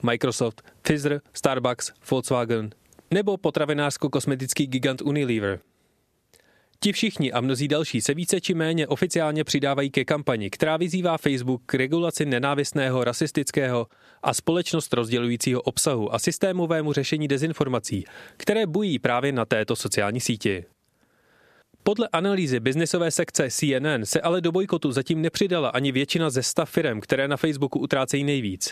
Microsoft, Pfizer, Starbucks, Volkswagen, nebo potravinářsko-kosmetický gigant Unilever. Ti všichni a mnozí další se více či méně oficiálně přidávají ke kampani, která vyzývá Facebook k regulaci nenávistného, rasistického a společnost rozdělujícího obsahu a systémovému řešení dezinformací, které bují právě na této sociální síti. Podle analýzy biznesové sekce CNN se ale do bojkotu zatím nepřidala ani většina ze sta firm, které na Facebooku utrácejí nejvíc.